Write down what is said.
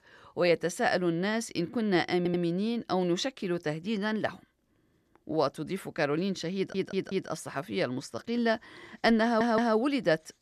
ويتساءل الناس ان كنا امنين او نشكل تهديدا لهم وتضيف كارولين شهيد الصحفيه المستقله انها ولدت